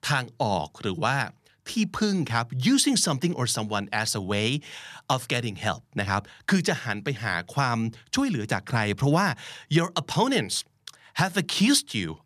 ทางออกหรือว่าที่พึ่งครับ using something or someone as a way of getting help นะครับคือจะหันไปหาความช่วยเหลือจากใครเพราะว่า your opponents Have accused you